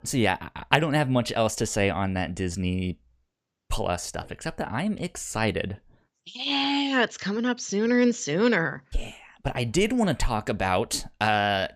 so yeah, I don't have much else to say on that Disney plus stuff, except that I'm excited. Yeah, it's coming up sooner and sooner. Yeah, but I did want to talk about